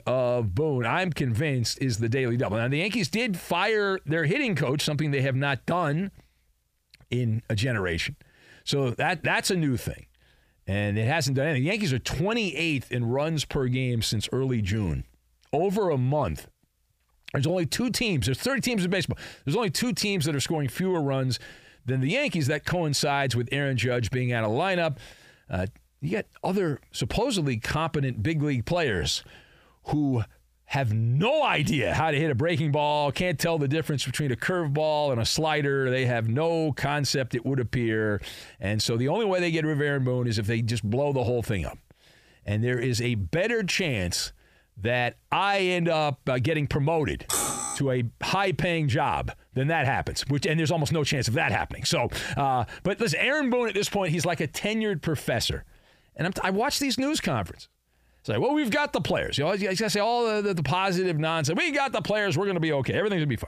of Boone, I'm convinced, is the daily double. Now, the Yankees did fire their hitting coach, something they have not done in a generation. So that, that's a new thing. And it hasn't done anything. The Yankees are 28th in runs per game since early June. Over a month. There's only two teams. There's 30 teams in baseball. There's only two teams that are scoring fewer runs than the Yankees. That coincides with Aaron Judge being out of the lineup. Uh, you got other supposedly competent big league players who have no idea how to hit a breaking ball, can't tell the difference between a curveball and a slider. They have no concept, it would appear. And so the only way they get rid of Aaron Boone is if they just blow the whole thing up. And there is a better chance that I end up uh, getting promoted to a high-paying job than that happens. Which and there's almost no chance of that happening. So, uh, but listen, Aaron Boone at this point he's like a tenured professor. And I'm t- I watch these news conferences. It's like, well, we've got the players. You know, he's got to say all the, the, the positive nonsense. We got the players. We're going to be okay. Everything's going to